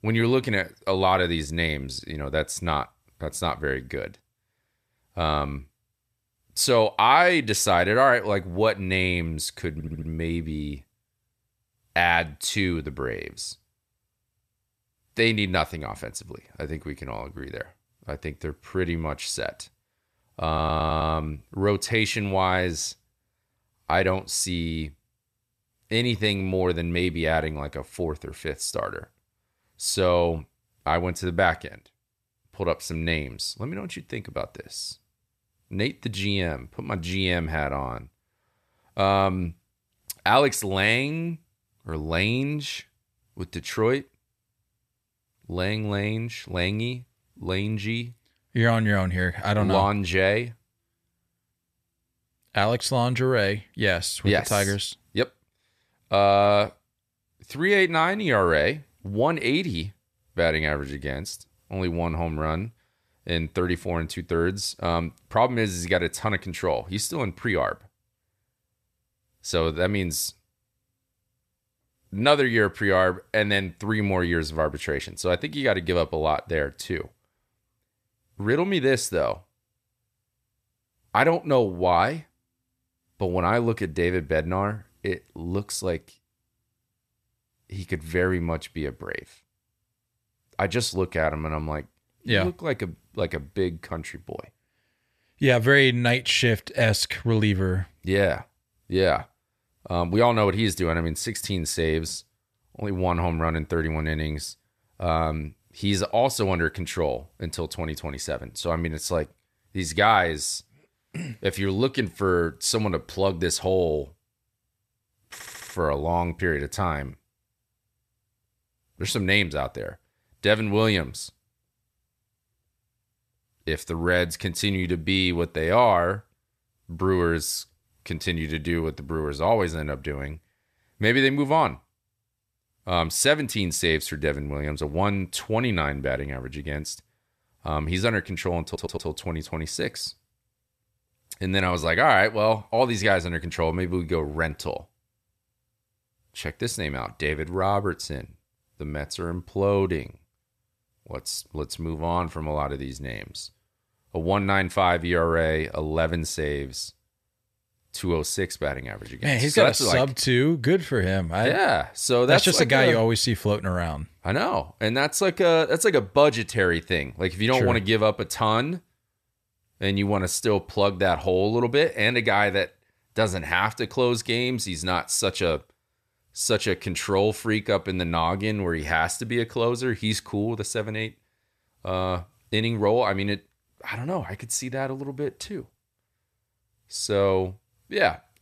when you are looking at a lot of these names, you know, that's not that's not very good. Um. So I decided, all right, like what names could maybe add to the Braves? They need nothing offensively. I think we can all agree there. I think they're pretty much set. Um, rotation wise, I don't see anything more than maybe adding like a fourth or fifth starter. So I went to the back end, pulled up some names. Let me know what you think about this. Nate the GM. Put my GM hat on. Um Alex Lange or Lange with Detroit. Lange Lange, Langy Langey. You're on your own here. I don't know. Lange. Alex Langerie. Yes. With yes. the Tigers. Yep. Uh 389 ERA. 180 batting average against. Only one home run. In 34 and two thirds. Um, problem is, is he's got a ton of control. He's still in pre arb. So that means another year of pre arb and then three more years of arbitration. So I think you got to give up a lot there too. Riddle me this though. I don't know why, but when I look at David Bednar, it looks like he could very much be a brave. I just look at him and I'm like, you yeah. look like a like a big country boy. Yeah, very night shift esque reliever. Yeah, yeah. Um, we all know what he's doing. I mean, sixteen saves, only one home run in thirty one innings. Um, he's also under control until twenty twenty seven. So I mean, it's like these guys. If you're looking for someone to plug this hole for a long period of time, there's some names out there. Devin Williams. If the Reds continue to be what they are, Brewers continue to do what the Brewers always end up doing. Maybe they move on. Um, 17 saves for Devin Williams, a 129 batting average against. Um, he's under control until 2026. And then I was like, all right, well, all these guys under control. Maybe we go rental. Check this name out David Robertson. The Mets are imploding. Let's, let's move on from a lot of these names. A one nine five ERA, eleven saves, two oh six batting average. Against. Man, he's so got a like, sub two. Good for him. I, yeah. So that's, that's just like a guy a, you always see floating around. I know. And that's like a that's like a budgetary thing. Like if you don't want to give up a ton, and you want to still plug that hole a little bit, and a guy that doesn't have to close games, he's not such a such a control freak up in the noggin where he has to be a closer. He's cool with a seven eight uh, inning role. I mean it i don't know i could see that a little bit too so yeah